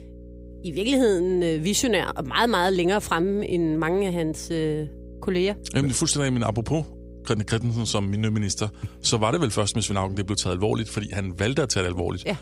i virkeligheden, uh, visionær, og meget, meget længere fremme end mange af hans uh, kolleger. Jamen, det er fuldstændig, apropos. min apropos, Krettene som Miljøminister, så var det vel først med Svend Auken, det blev taget alvorligt, fordi han valgte at tage det alvorligt, ja.